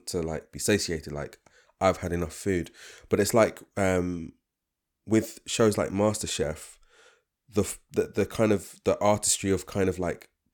to like be satiated like i've had enough food but it's like um with shows like master chef the, the the kind of the artistry of kind of like